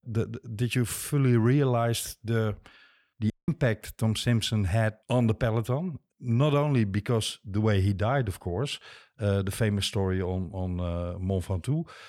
the, the, did you fully realize the the impact Tom Simpson had on the peloton? Not only because the way he died, of course, uh, the famous story on, on uh, Mont Ventoux,